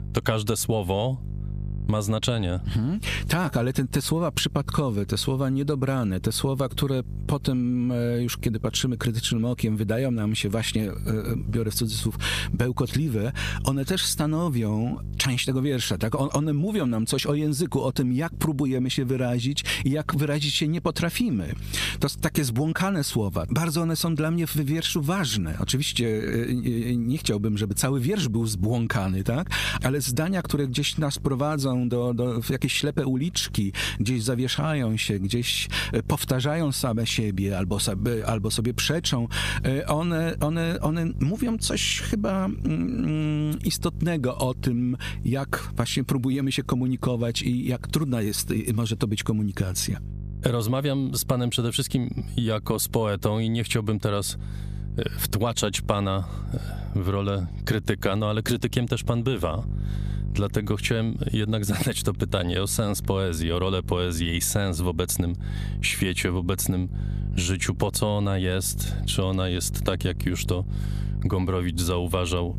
to każde słowo ma znaczenie. Mhm. Tak, ale te, te słowa przypadkowe, te słowa niedobrane, te słowa, które potem, już kiedy patrzymy krytycznym okiem, wydają nam się właśnie, biorę w cudzysłów, bełkotliwe, one też stanowią część tego wiersza, tak? One mówią nam coś o języku, o tym, jak próbujemy się wyrazić i jak wyrazić się nie potrafimy. To są takie zbłąkane słowa. Bardzo one są dla mnie w wierszu ważne. Oczywiście nie chciałbym, żeby cały wiersz był zbłąkany, tak? Ale zdania, które gdzieś nas prowadzą do, do w jakieś ślepe uliczki, gdzieś zawieszają się, gdzieś powtarzają same Albo sobie, albo sobie przeczą, one, one, one mówią coś chyba istotnego o tym, jak właśnie próbujemy się komunikować i jak trudna jest, może to być komunikacja. Rozmawiam z panem przede wszystkim jako z poetą i nie chciałbym teraz wtłaczać pana w rolę krytyka, no ale krytykiem też pan bywa. Dlatego chciałem jednak zadać to pytanie o sens poezji, o rolę poezji i sens w obecnym świecie, w obecnym Życiu po co ona jest? Czy ona jest tak, jak już to Gombrowicz zauważał,